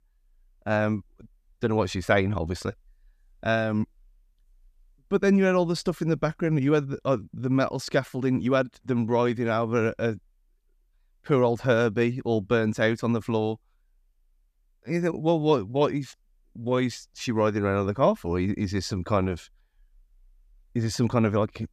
Um, don't know what she's saying. Obviously." Um, but then you had all the stuff in the background. You had the, uh, the metal scaffolding. You had them riding out of a, a poor old Herbie, all burnt out on the floor. And you thought, well What? what is Why is she riding around on the car? For or is, is this some kind of? Is this some kind of like